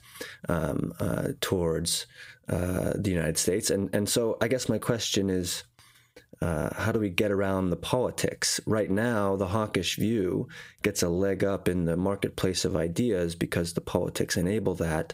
um, uh, towards uh, the United States, and and so I guess my question is. Uh, how do we get around the politics right now? The hawkish view gets a leg up in the marketplace of ideas because the politics enable that.